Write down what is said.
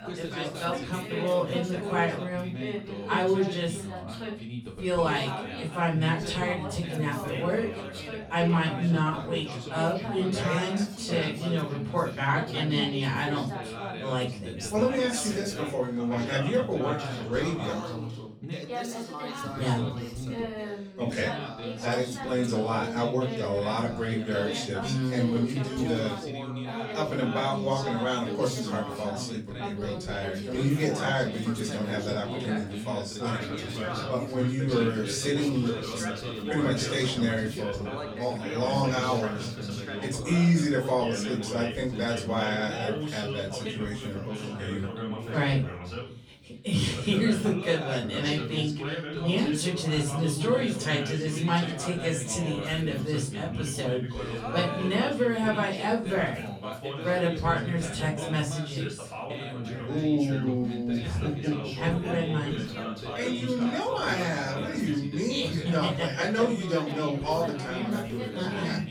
if I felt comfortable in the quiet room, I would just feel like if I'm that tired to take a nap at work, I might not wake up in time right? to, yeah. you know, report back and then yeah, I don't like those. Well, things. let me ask you this before we move on. Have you ever worked graveyard? No. Okay. That explains a lot. I worked a lot of graveyard shifts mm-hmm. and when you do the up and about and walking around, of course, it's hard to fall asleep or get real tired. I mean, you get tired, but you just don't have that opportunity to fall asleep. But when you are sitting pretty much stationary for long hours, it's easy to fall asleep. So I think that's why I, I've had that situation opposed to you. Right. Here's the good one. And I think the answer to this and the stories tied to this might take us to the end of this episode, but never have I ever read a partner's text messages. Ooh. have you read mine? And you know I have. What do you mean? no I'm playing. I know you don't know all the time when I do it, but uh-uh. yeah.